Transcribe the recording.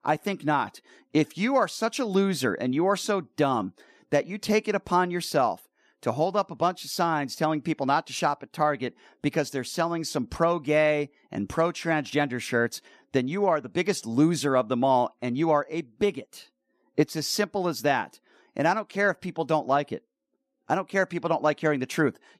I think not. If you are such a loser and you are so dumb that you take it upon yourself to hold up a bunch of signs telling people not to shop at Target because they're selling some pro gay and pro transgender shirts, then you are the biggest loser of them all and you are a bigot. It's as simple as that. And I don't care if people don't like it. I don't care if people don't like hearing the truth.